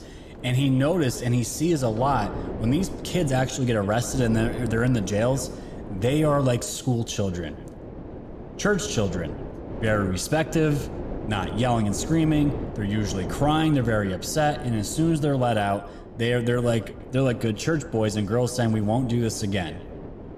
And he noticed and he sees a lot when these kids actually get arrested and they're, they're in the jails. They are like school children, church children, very respective, not yelling and screaming. They're usually crying. They're very upset. And as soon as they're let out. They're, they're like they're like good church boys and girls saying we won't do this again